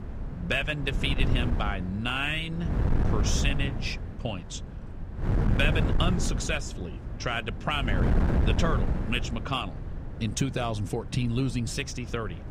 Bevin defeated him by nine percentage points. Bevin unsuccessfully tried to primary the turtle, Mitch McConnell, in 2014, losing